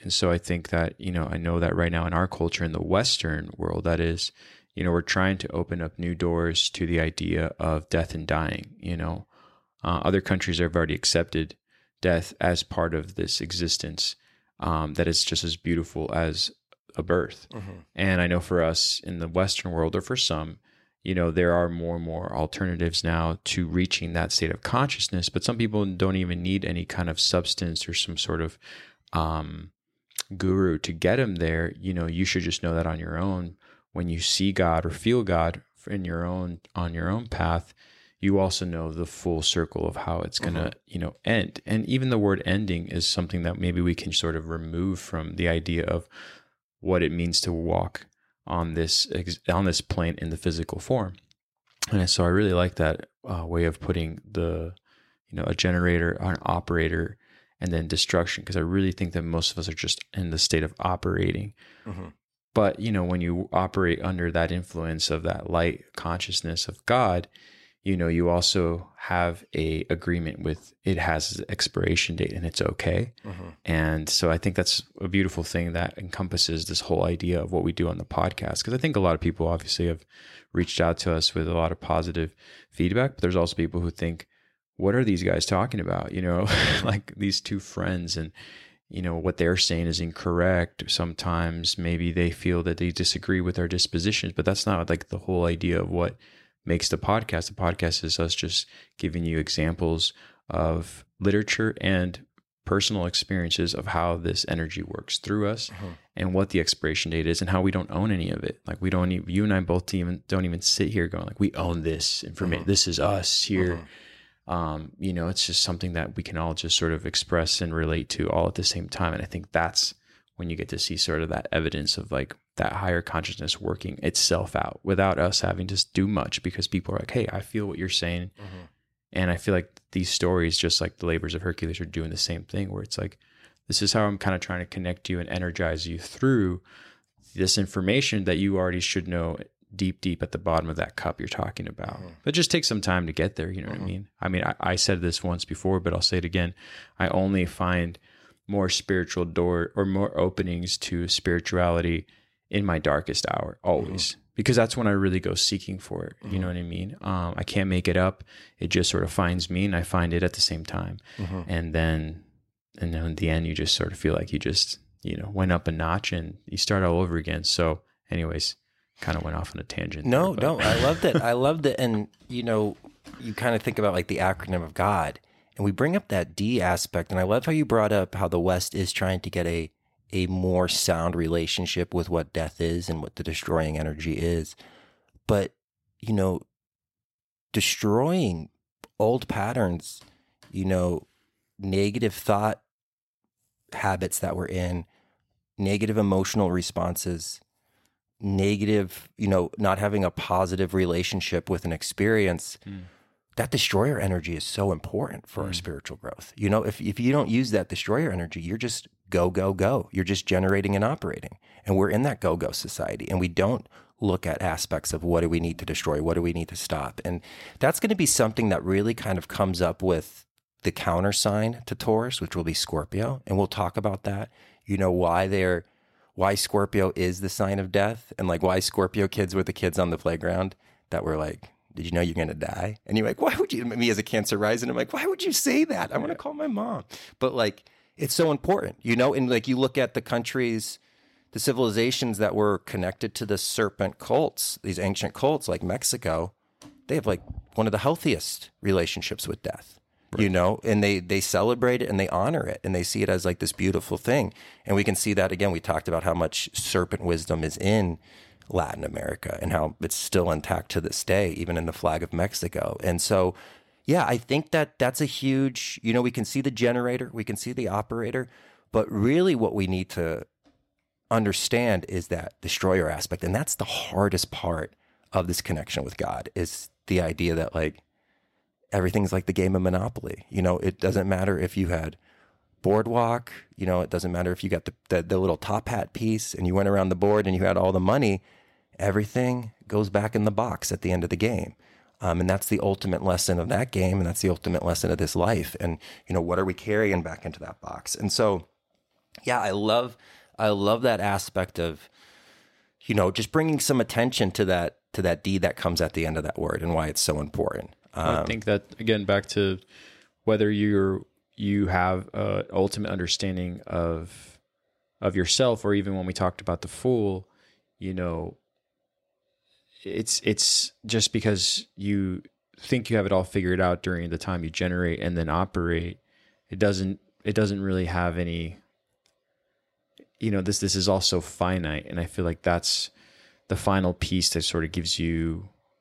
and so I think that you know I know that right now in our culture in the Western world that is, you know we're trying to open up new doors to the idea of death and dying. You know, uh, other countries have already accepted death as part of this existence um, that is just as beautiful as a birth, uh-huh. and I know for us in the Western world or for some. You know there are more and more alternatives now to reaching that state of consciousness, but some people don't even need any kind of substance or some sort of um, guru to get them there. You know, you should just know that on your own. When you see God or feel God in your own on your own path, you also know the full circle of how it's gonna, uh-huh. you know, end. And even the word "ending" is something that maybe we can sort of remove from the idea of what it means to walk. On this on this plane in the physical form. and so I really like that uh, way of putting the you know a generator or an operator and then destruction because I really think that most of us are just in the state of operating mm-hmm. but you know when you operate under that influence of that light consciousness of God, you know you also have a agreement with it has expiration date and it's okay uh-huh. and so i think that's a beautiful thing that encompasses this whole idea of what we do on the podcast because i think a lot of people obviously have reached out to us with a lot of positive feedback but there's also people who think what are these guys talking about you know uh-huh. like these two friends and you know what they're saying is incorrect sometimes maybe they feel that they disagree with our dispositions but that's not like the whole idea of what makes the podcast the podcast is us just giving you examples of literature and personal experiences of how this energy works through us uh-huh. and what the expiration date is and how we don't own any of it like we don't even you and i both even don't even sit here going like we own this information uh-huh. this is us here uh-huh. um you know it's just something that we can all just sort of express and relate to all at the same time and i think that's when you get to see sort of that evidence of like that higher consciousness working itself out without us having to do much, because people are like, hey, I feel what you're saying. Mm-hmm. And I feel like these stories, just like the labors of Hercules, are doing the same thing where it's like, this is how I'm kind of trying to connect you and energize you through this information that you already should know deep, deep at the bottom of that cup you're talking about. Mm-hmm. But just take some time to get there. You know mm-hmm. what I mean? I mean, I, I said this once before, but I'll say it again. I mm-hmm. only find. More spiritual door or more openings to spirituality in my darkest hour always mm-hmm. because that's when I really go seeking for it. You mm-hmm. know what I mean? Um, I can't make it up. It just sort of finds me, and I find it at the same time. Mm-hmm. And then, and then in the end, you just sort of feel like you just you know went up a notch and you start all over again. So, anyways, kind of went off on a tangent. no, there, no, I loved it. I loved it, and you know, you kind of think about like the acronym of God. And we bring up that D aspect. And I love how you brought up how the West is trying to get a, a more sound relationship with what death is and what the destroying energy is. But, you know, destroying old patterns, you know, negative thought habits that we're in, negative emotional responses, negative, you know, not having a positive relationship with an experience. Mm that destroyer energy is so important for right. our spiritual growth. You know, if, if you don't use that destroyer energy, you're just go, go, go. You're just generating and operating. And we're in that go, go society. And we don't look at aspects of what do we need to destroy? What do we need to stop? And that's gonna be something that really kind of comes up with the counter sign to Taurus, which will be Scorpio. And we'll talk about that. You know, why they're, why Scorpio is the sign of death and like why Scorpio kids were the kids on the playground that were like, did you know you're gonna die? And you're like, why would you? Me as a cancer rising. I'm like, why would you say that? I yeah. want to call my mom. But like, it's so important, you know. And like, you look at the countries, the civilizations that were connected to the serpent cults, these ancient cults like Mexico, they have like one of the healthiest relationships with death, right. you know. And they they celebrate it and they honor it and they see it as like this beautiful thing. And we can see that again. We talked about how much serpent wisdom is in. Latin America and how it's still intact to this day, even in the flag of Mexico. And so, yeah, I think that that's a huge, you know, we can see the generator, we can see the operator, but really what we need to understand is that destroyer aspect. And that's the hardest part of this connection with God is the idea that like everything's like the game of Monopoly. You know, it doesn't matter if you had boardwalk you know it doesn't matter if you got the, the, the little top hat piece and you went around the board and you had all the money everything goes back in the box at the end of the game um, and that's the ultimate lesson of that game and that's the ultimate lesson of this life and you know what are we carrying back into that box and so yeah i love i love that aspect of you know just bringing some attention to that to that deed that comes at the end of that word and why it's so important um, i think that again back to whether you're you have a uh, ultimate understanding of of yourself or even when we talked about the fool you know it's it's just because you think you have it all figured out during the time you generate and then operate it doesn't it doesn't really have any you know this this is also finite and i feel like that's the final piece that sort of gives you